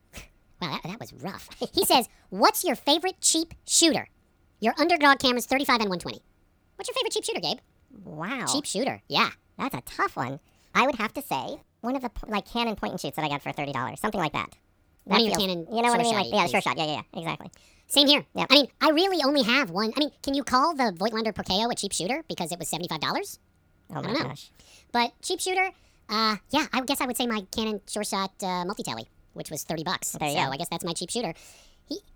Wow, that that was rough. He yeah. says, What's your favorite cheap shooter? Your underdog cameras 35 and 120. What's your favorite cheap shooter, Gabe? Wow. Cheap shooter, yeah. That's a tough one. I would have to say one of the po- like Canon point and shoots that I got for $30. Something like that. that one of your Canon You know what I mean like yeah, the sure shot. Yeah, yeah, yeah. Exactly. Same here. Yeah. I mean, I really only have one. I mean, can you call the Voigtlander Pokeo a cheap shooter because it was $75? Oh my I don't gosh. Know. But cheap shooter? Uh yeah, I guess I would say my Canon Sure Shot uh multi-tally, which was thirty bucks. There you so go. So I guess that's my cheap shooter. He uh